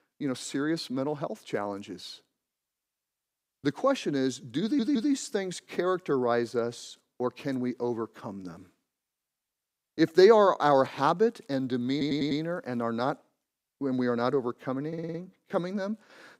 you know, serious mental health challenges. The question is: Do these things characterize us or can we overcome them? If they are our habit and demeanor and are not when we are not overcoming coming them,